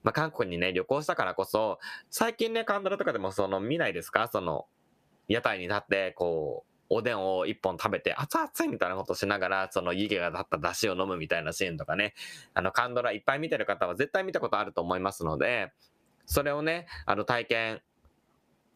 まあ、韓国に、ね、旅行したからこそ、最近ね、カンドラとかでもその見ないですかその屋台に立ってこうおでんを1本食べて熱々みたいなことしながら、湯気が立っただしを飲むみたいなシーンとかねあの、カンドラいっぱい見てる方は絶対見たことあると思いますので、それをね、あの体験